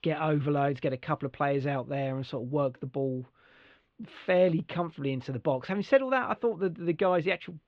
get overloads, get a couple of players out there and sort of work the ball fairly comfortably into the box. Having said all that, I thought that the guys, the actual